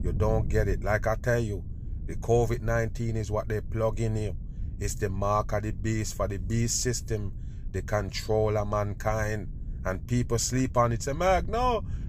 You don't get it. Like I tell you, the COVID 19 is what they plug in you. It's the mark of the beast for the beast system, the control of mankind. And people sleep on it. It's a mag. No,